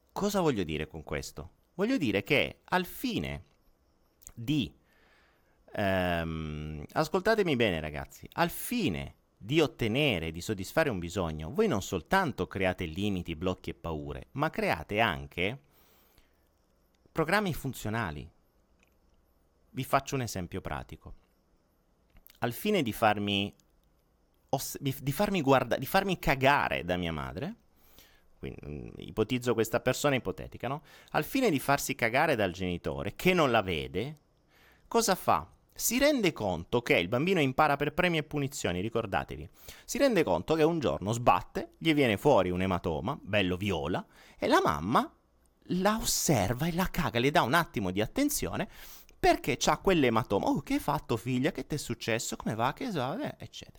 cosa voglio dire con questo voglio dire che al fine di um, ascoltatemi bene ragazzi al fine di ottenere di soddisfare un bisogno voi non soltanto create limiti blocchi e paure ma create anche programmi funzionali vi faccio un esempio pratico. Al fine di farmi. Osse- di, farmi guarda- di farmi cagare da mia madre. Quindi, mh, ipotizzo questa persona ipotetica, no? Al fine di farsi cagare dal genitore che non la vede, cosa fa? Si rende conto che il bambino impara per premi e punizioni, ricordatevi. Si rende conto che un giorno sbatte, gli viene fuori un ematoma, bello, viola. E la mamma la osserva e la caga. Le dà un attimo di attenzione. Perché c'ha quell'ematoma? Oh, che hai fatto, figlia! Che ti è successo? Come va? che so? Beh,